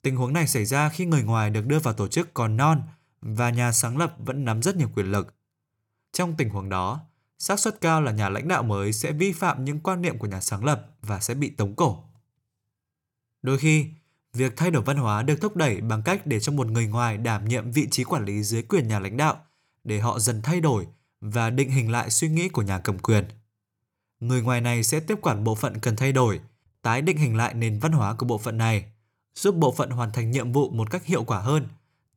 Tình huống này xảy ra khi người ngoài được đưa vào tổ chức còn non và nhà sáng lập vẫn nắm rất nhiều quyền lực. Trong tình huống đó, xác suất cao là nhà lãnh đạo mới sẽ vi phạm những quan niệm của nhà sáng lập và sẽ bị tống cổ. Đôi khi, việc thay đổi văn hóa được thúc đẩy bằng cách để cho một người ngoài đảm nhiệm vị trí quản lý dưới quyền nhà lãnh đạo để họ dần thay đổi và định hình lại suy nghĩ của nhà cầm quyền. Người ngoài này sẽ tiếp quản bộ phận cần thay đổi, tái định hình lại nền văn hóa của bộ phận này, giúp bộ phận hoàn thành nhiệm vụ một cách hiệu quả hơn,